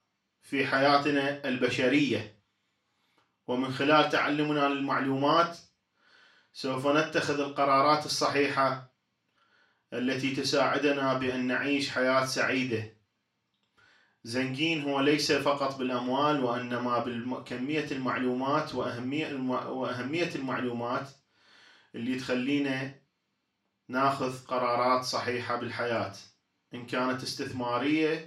في حياتنا البشرية ومن خلال تعلمنا للمعلومات سوف نتخذ القرارات الصحيحة التي تساعدنا بان نعيش حياة سعيدة زنجين هو ليس فقط بالاموال وانما بكمية المعلومات واهمية المعلومات اللي تخلينا ناخذ قرارات صحيحة بالحياة ان كانت استثمارية